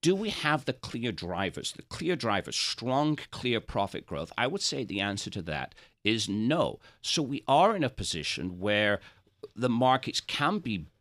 do we have the clear drivers? The clear drivers. Strong clear profit growth. I would say the answer to that. Is no, so we are in a position where the markets can be